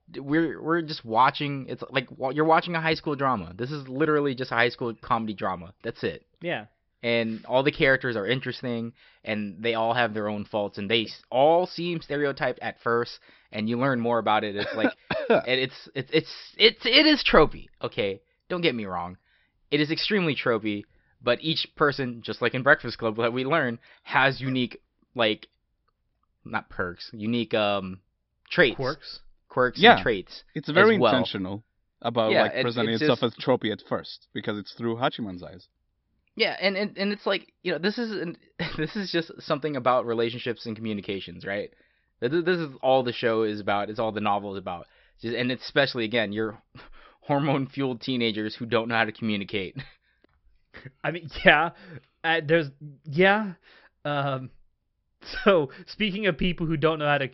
we're we're just watching. It's like well, you're watching a high school drama. This is literally just a high school comedy drama. That's it. Yeah and all the characters are interesting and they all have their own faults and they s- all seem stereotyped at first and you learn more about it it's like it's, it's it's it's it is tropey okay don't get me wrong it is extremely tropey but each person just like in breakfast club that we learn has unique like not perks unique um traits, quirks quirks yeah. and traits it's very as well. intentional about yeah, like it, presenting it's itself just... as tropey at first because it's through hachiman's eyes yeah and, and and it's like you know this is an, this is just something about relationships and communications right this, this is all the show is about it's all the novel is about just, and especially again your hormone fueled teenagers who don't know how to communicate I mean yeah I, there's yeah um, so speaking of people who don't know how to